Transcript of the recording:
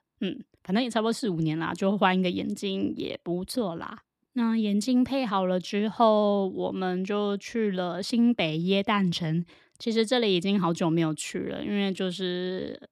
。嗯，反正也差不多四五年啦，就换一个眼镜也不错啦。那眼镜配好了之后，我们就去了新北耶诞城。其实这里已经好久没有去了，因为就是